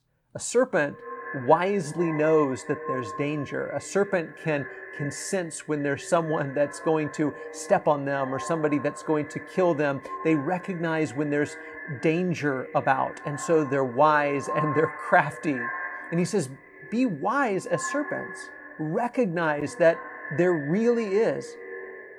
A serpent wisely knows that there's danger a serpent can can sense when there's someone that's going to step on them or somebody that's going to kill them they recognize when there's danger about and so they're wise and they're crafty and he says be wise as serpents recognize that there really is